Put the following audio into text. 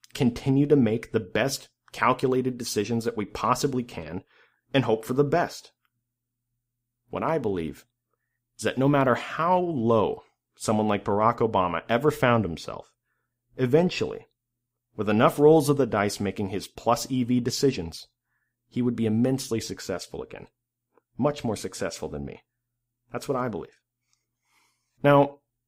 continue to make the best calculated decisions that we possibly can and hope for the best. what i believe is that no matter how low someone like barack obama ever found himself, eventually, with enough rolls of the dice making his plus ev decisions, he would be immensely successful again, much more successful than me. that's what i believe. now.